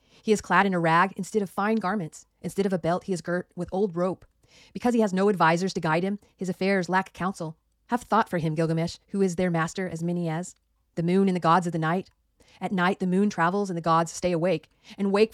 He is clad in a rag instead of fine garments. Instead of a belt, he is girt with old rope. Because he has no advisers to guide him, his affairs lack counsel. Have thought for him, Gilgamesh, who is their master, as many as the moon and the gods of the night. At night, the moon travels and the gods stay awake, and